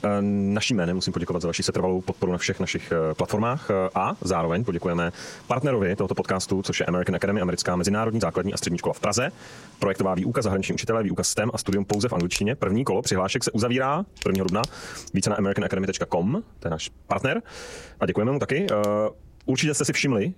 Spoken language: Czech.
naším jménem musím poděkovat za vaši setrvalou podporu na všech našich platformách a zároveň poděkujeme Partnerovi tohoto podcastu, což je American Academy, americká mezinárodní základní a střední škola v Praze, projektová výuka zahraniční učitelé, výuka STEM a studium pouze v angličtině. První kolo přihlášek se uzavírá 1. dubna více na americanacademy.com. To je náš partner a děkujeme mu taky. Určitě jste si všimli,